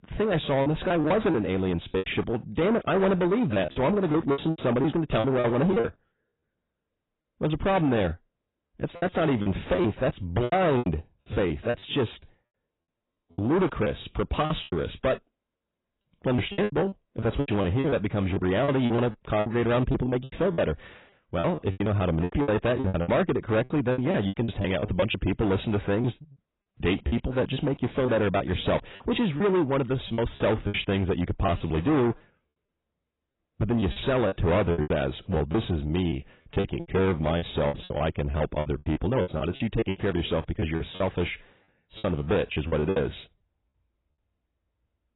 thing I saw in the sky wasn't an alien spaceship. Well, damn it, I want to believe that, so I'm going to go listen to somebody who's going to tell me what I want to hear. There's a problem there. That's not, that's not even faith. That's blind faith. That's just ludicrous, preposterous. But understandable if that's what you want to hear. That becomes your reality. You want to congregate around people to make you feel better. Well, if you know how to manipulate that, you know how to market it correctly. Then yeah, you can just hang out with a bunch of people, listen to things. Date people that just make you feel better about yourself, which is really one of the most selfish things that you could possibly do. But then you sell it to others as, well, this is me taking care of myself so I can help other people. No, it's not. It's you taking care of yourself because you're a selfish son of a bitch, is what it is.